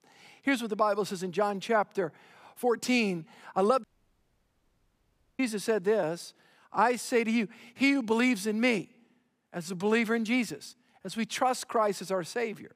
Here's what the Bible says in John chapter 14. I love this Jesus said this I say to you, he who believes in me as a believer in Jesus, as we trust Christ as our Savior,